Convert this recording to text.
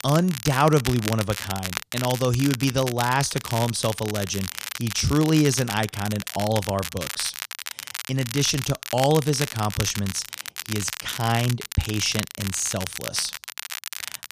undoubtedly one of a kind, and although he would be the last to call himself a legend, he truly is an icon in all of our books. In addition to all of his accomplishments, he is kind, patient, and selfless.